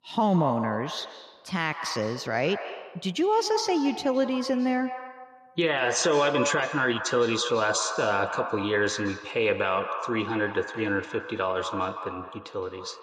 homeowners, taxes, right? Did you also say utilities in there? Yeah, so I've been tracking our utilities for the last uh, couple of years, and we pay about three hundred to three hundred fifty dollars a month in utilities.